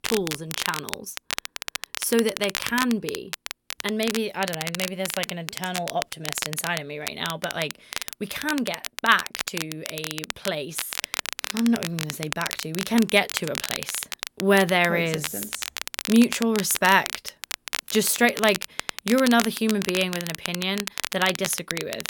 tools and channels so that there can be and maybe I don't know maybe there's like an internal optimist inside of me right now but like we can get back to a place I'm not even going to say back to we can get to a place where there existence. is mutual respect just straight like you're another human being with an opinion that I disagree with.